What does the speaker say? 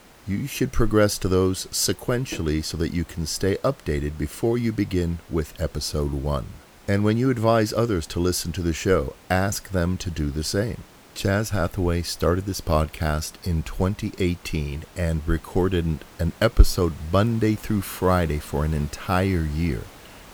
you should progress to those sequentially so that you can stay updated before you begin with episode one. And when you advise others to listen to the show, ask them to do the same. Chaz Hathaway started this podcast in 2018 and recorded an episode Monday through Friday for an entire year,